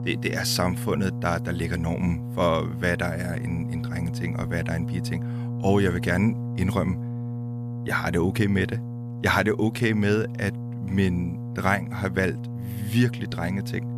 det, det er samfundet, der, der lægger normen for, hvad der er en, en drenge og hvad der er en pige ting. Og jeg vil gerne indrømme, jeg har det okay med det. Jeg har det okay med, at min dreng har valgt virkelig drenge ting.